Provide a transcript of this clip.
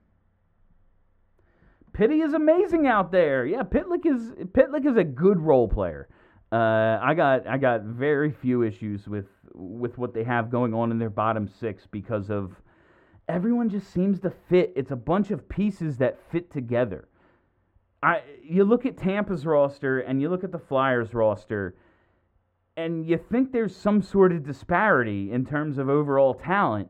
Pity is amazing out there. Yeah, Pitlick is Pitlick is a good role player. Uh, I got I got very few issues with with what they have going on in their bottom six because of Everyone just seems to fit. It's a bunch of pieces that fit together. I, you look at Tampa's roster, and you look at the Flyers' roster, and you think there's some sort of disparity in terms of overall